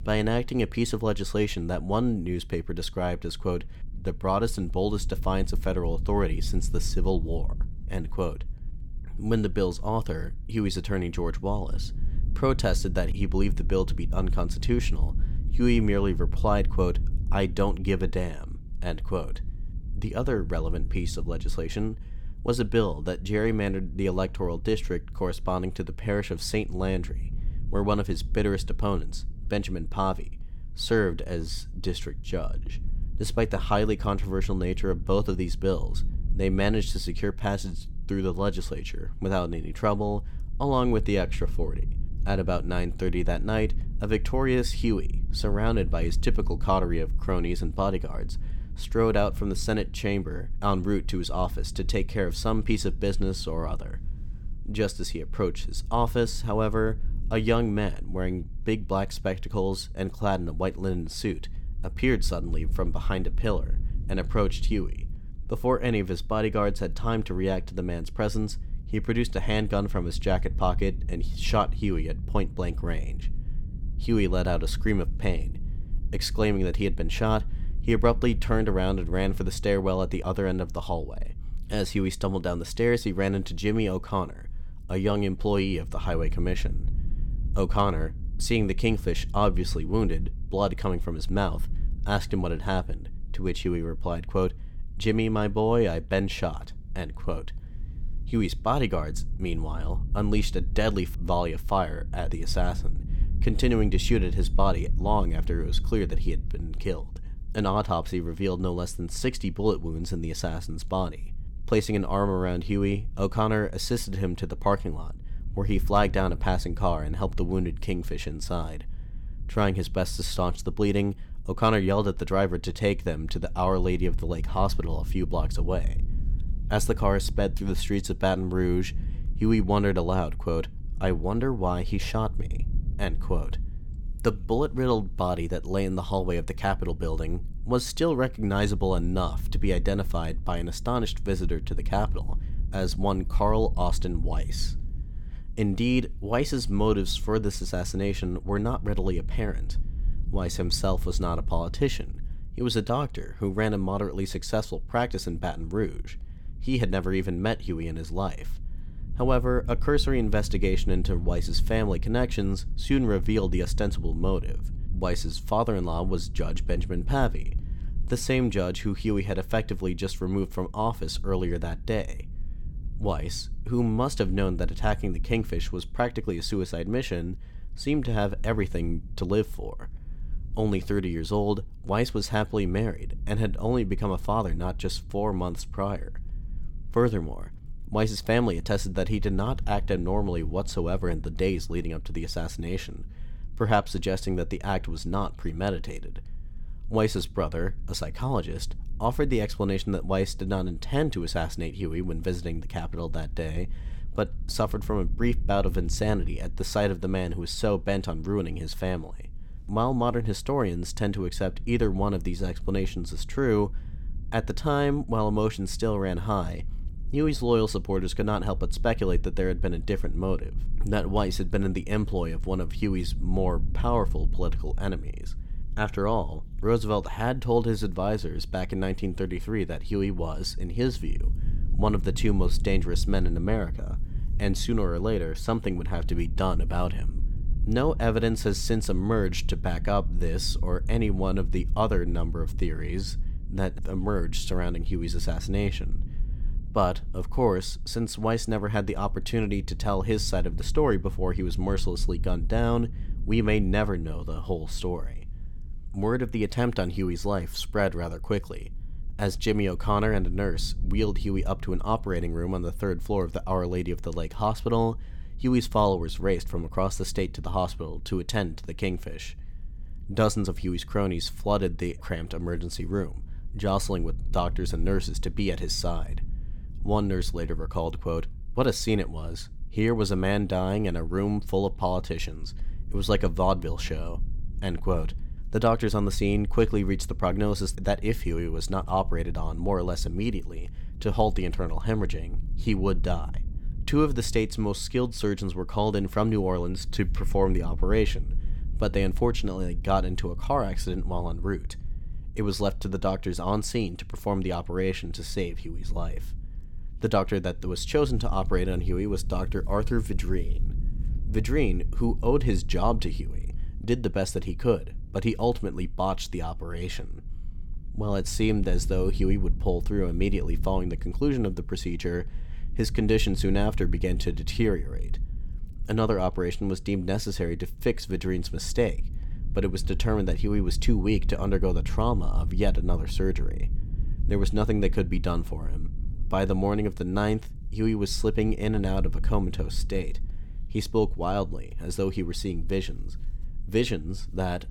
by enacting a piece of legislation that one newspaper described as, quote, "the broadest and boldest defiance of federal authority since the Civil War." End quote. When the bill's author, Huey's attorney George Wallace, protested that he believed the bill to be unconstitutional, Huey merely replied, quote, I don't give a damn. The other relevant piece of legislation was a bill that gerrymandered the electoral district corresponding to the parish of St. Landry, where one of his bitterest opponents, Benjamin Pavi, served as district judge. Despite the highly controversial nature of both of these bills, they managed to secure passage through the legislature without any trouble, along with the extra 40. At about 9:30 that night, a victorious Huey, surrounded by his typical coterie of cronies and bodyguards, strode out from the Senate chamber en route to his office to take care of some piece of business or other. Just as he approached his office, however, a young man wearing big black spectacles and clad in a white linen suit appeared suddenly from behind a pillar and approached Huey, before any of his bodyguards had time to react to the man's presence. He produced a handgun from his jacket pocket and shot Huey at point blank range. Huey let out a scream of pain. Exclaiming that he had been shot, he abruptly turned around and ran for the stairwell at the other end of the hallway. As Huey stumbled down the stairs, he ran into Jimmy O'Connor, a young employee of the Highway Commission. O'Connor, seeing the kingfish obviously wounded, blood coming from his mouth, asked him what had happened, to which Huey replied, quote, Jimmy, my boy, I've been shot. End quote. Huey's bodyguards, meanwhile, unleashed a deadly volley of fire at the assassin, continuing to shoot at his body long after it was clear that he had been killed. An autopsy revealed no less than 60 bullet wounds in the assassin's body. Placing an arm around Huey, O'Connor assisted him to the parking lot, where he flagged down a passing car and helped the wounded Kingfish inside. Trying his best to staunch the bleeding, O'Connor yelled at the driver to take them to the Our Lady of the Lake Hospital a few blocks away. As the car sped through the streets of Baton Rouge, Huey wondered aloud, quote, I wonder why he shot me. End quote. The bullet riddled body that lay in the hallway of the Capitol building was still recognizable enough to be identified by an astonished visitor to the Capitol as one Carl Austin Weiss. Indeed, Weiss's motives for this assassination were not readily apparent. Weiss himself was not a politician, he was a doctor who ran a moderately successful practice in Baton Rouge. He had never even met Huey in his life. However, a cursory investigation into Weiss's family connections soon revealed the ostensible motive. Weiss's father in law was Judge Benjamin Pavy, the same judge who Huey had effectively just removed from office earlier that day. Weiss, who must have known that attacking the Kingfish was practically a suicide mission, seemed to have everything to live for. Only 30 years old, Weiss was happily married and had only become a father not just four months prior. Furthermore, Weiss's family attested that he did not act abnormally whatsoever in the days leading up to the assassination, perhaps suggesting that the act was not premeditated. Weiss's brother, a psychologist, offered the explanation that Weiss did not intend to assassinate Huey when visiting the capital that day, but suffered from a brief bout of insanity at the sight of the man who was so bent on ruining his family. While modern historians tend to accept either one of these explanations as true, at the time, while emotions still ran high, Huey's loyal supporters could not help but speculate that there had been a different motive, that Weiss had been in the employ of one of Huey's more powerful political enemies. After all, Roosevelt had told his advisers back in 1933 that Huey was, in his view, one of the two most dangerous men in America, and sooner or later something would have to be done about him. No evidence has since emerged to back up this or any one of the other number of theories that emerged surrounding Huey's assassination. But, of course, since Weiss never had the opportunity to tell his side of the story before he was mercilessly gunned down, we may never know the whole story. Word of the attempt on Huey's life spread rather quickly. As Jimmy O'Connor and a nurse wheeled Huey up to an operating room on the third floor of the Our Lady of the Lake Hospital, Huey's followers raced from across the state to the hospital to attend to the kingfish. Dozens of Huey's cronies flooded the cramped emergency room, jostling with doctors and nurses to be at his side. One nurse later recalled, quote, What a scene it was. Here was a man dying in a room full of politicians. It was like a vaudeville show. End quote. The doctors on the scene quickly reached the prognosis that if Huey was not operated on more or less immediately to halt the internal hemorrhaging, he would die. Two of the state's most skilled surgeons were called in from New Orleans to perform the operation, but they unfortunately got into a car accident while en route. It was left to the doctors on scene to perform the operation to save Huey's life. The doctor that was chosen to operate on Huey was Dr. Arthur Vidrine. Vidrine, who owed his job to Huey, did the best that he could, but he ultimately botched the operation. While it seemed as though Huey would pull through immediately following the conclusion of the procedure, his condition soon after began to deteriorate. Another operation was deemed necessary to fix Vidrine's mistake, but it was determined that Huey was too weak to undergo the trauma of yet another surgery. There was nothing that could be done for him. By the morning of the ninth, Huey was slipping in and out of a comatose state. He spoke wildly, as though he were seeing visions—visions visions that,